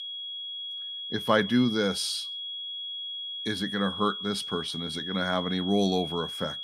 If I do this, is it going to hurt this person? Is it going to have any rollover